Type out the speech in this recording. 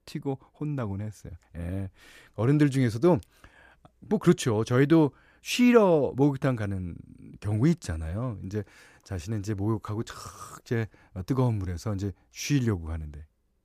튀고 혼나곤 했어요. 예. 어른들 중에서도 뭐 그렇죠. 저희도 쉬러 목욕탕 가는 경우 있잖아요. 이제 자신은 이제 목욕하고 촥제 뜨거운 물에서 이제 쉬려고 하는데